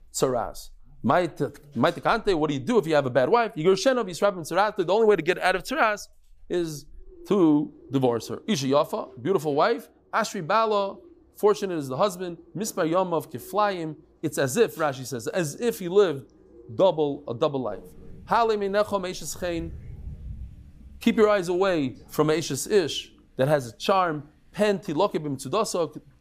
tsaras. Maite kante. What do you do if you have a bad wife? You go you yisrab and tsaras. The only way to get out of tsaras is. To divorce her. Isha beautiful wife, Ashri bala fortunate as the husband, Misma Yamov Kiflayim. It's as if, Rashi says, as if he lived double a double life. me Keep your eyes away from Aishis Ish that has a charm. Penti so you